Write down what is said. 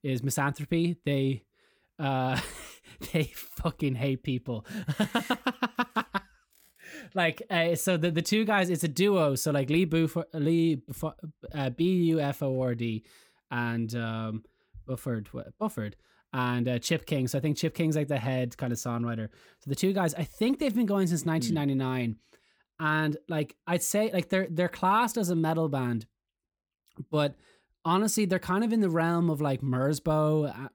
is misanthropy they uh they fucking hate people like uh, so the, the two guys it's a duo so like lee, bufford, lee uh b u f o r d and um bufford bufford and uh, chip king so i think chip king's like the head kind of songwriter so the two guys i think they've been going since 1999 hmm and like i'd say like they're they're classed as a metal band but honestly they're kind of in the realm of like merzbow